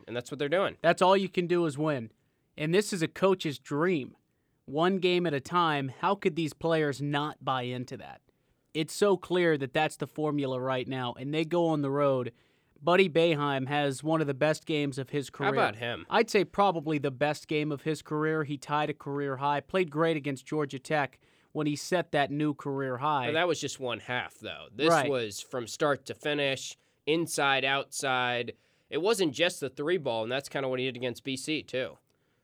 and that's what they're doing. That's all you can do is win. And this is a coach's dream. One game at a time. How could these players not buy into that? It's so clear that that's the formula right now, and they go on the road. Buddy Bayheim has one of the best games of his career. How about him? I'd say probably the best game of his career. He tied a career high. Played great against Georgia Tech when he set that new career high. Now that was just one half, though. This right. was from start to finish, inside, outside. It wasn't just the three ball, and that's kind of what he did against BC too.